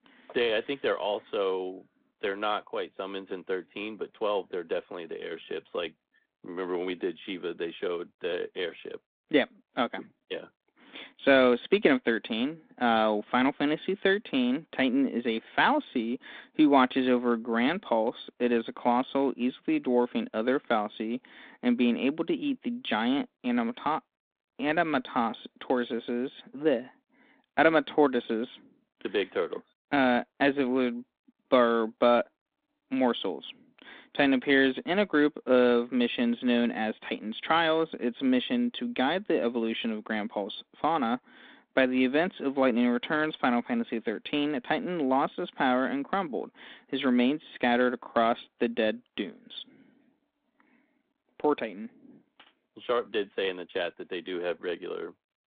They I think they're also they're not quite summons in thirteen, but twelve they're definitely the airships. Like remember when we did Shiva, they showed the airship. Yeah. Okay. Yeah. So, speaking of thirteen, uh, Final Fantasy thirteen Titan is a falcy who watches over Grand Pulse. It is a colossal, easily dwarfing other falcy, and being able to eat the giant animat tortoises the tortoises the big turtles. Uh, as it would burr, but. Morsels. Titan appears in a group of missions known as Titan's Trials. It's a mission to guide the evolution of Grandpa's fauna. By the events of Lightning Returns Final Fantasy 13, Titan lost his power and crumbled, his remains scattered across the dead dunes. Poor Titan. Sharp did say in the chat that they do have regular